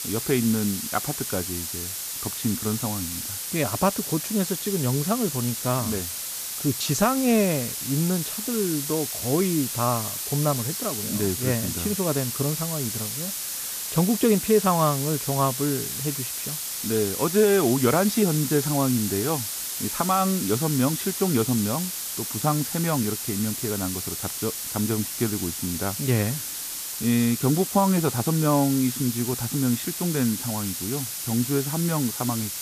옆에 있는 아파트까지 이제 덮친 그런 상황입니다. 예, 아파트 고층에서 찍은 영상을 보니까 네. 그 지상에 있는 차들도 거의 다 범람을 했더라고요. 네, 그렇습니다. 예, 침수가 된 그런 상황이더라고요. 전국적인 피해 상황을 종합을 해 주십시오. 네, 어제 오후 11시 현재 상황인데요. 사망 6명, 실종 6명, 또 부상 3명 이렇게 인명 피해가 난 것으로 잠정 잠정 집계되고 있습니다. 예. 네. 경북 포항에서 다섯 명이 숨지고 다섯 명이 실종된 상황이고요. 경주에서 한명